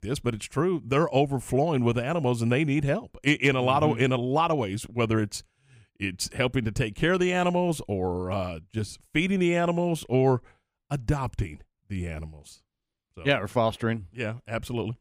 this, but it's true. They're overflowing with animals, and they need help in, in a lot of mm-hmm. in a lot of ways. Whether it's it's helping to take care of the animals, or uh, just feeding the animals, or adopting the animals. So, yeah, or fostering. Yeah, absolutely.